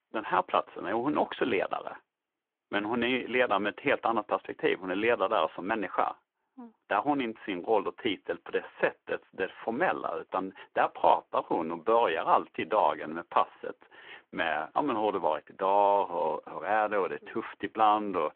den här platsen är hon också ledare. Men hon är ledare med ett helt annat perspektiv. Hon är ledare där som människa. Där har hon inte sin roll och titel på det sättet, det formella, utan där pratar hon och börjar alltid dagen med passet. Med, ja men hur har det varit idag? Hur, hur är det? och Det är tufft ibland? Och,